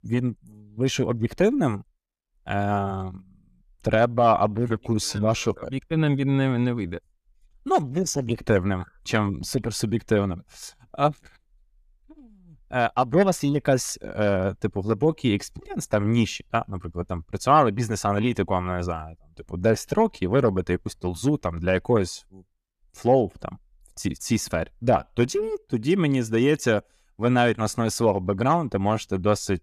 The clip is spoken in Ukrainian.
він вийшов об'єктивним, е-... треба або якусь вашу. Об'єктивним нашу... він не, не вийде. Ну, об'єктивним, чим суперсуб'єктивним. А... Або у вас є якась е, типу, глибокий там, ніші. Да? Наприклад, там, працювали бізнес-аналітиком, не знаю, там, типу, 10 років, і ви робите якусь толзу там, для якогось флоу там, в цій, цій сфері. Да. Тоді, тоді, мені здається, ви навіть на основі свого бекграунду можете